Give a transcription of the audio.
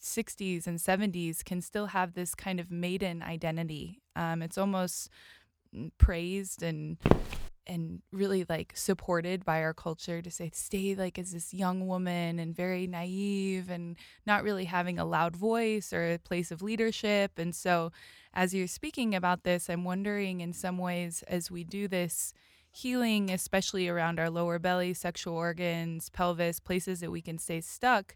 sixties and seventies, can still have this kind of maiden identity. um It's almost praised and and really like supported by our culture to say, stay like as this young woman and very naive and not really having a loud voice or a place of leadership. And so as you're speaking about this, I'm wondering in some ways, as we do this healing, especially around our lower belly, sexual organs, pelvis, places that we can stay stuck,